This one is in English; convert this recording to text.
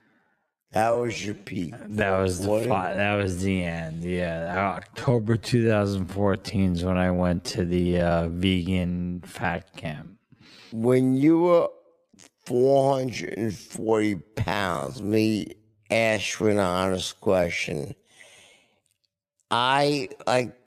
That was your peak. 440? That was the fi- that was the end. Yeah, October two thousand fourteen is when I went to the uh, vegan fat camp. When you were four hundred and forty pounds, let me ask you an honest question. I like